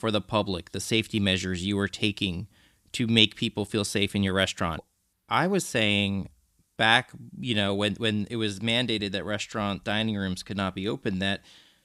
the public the safety measures you were taking to make people feel safe in your restaurant. I was saying back, you know, when, when it was mandated that restaurant dining rooms could not be open, that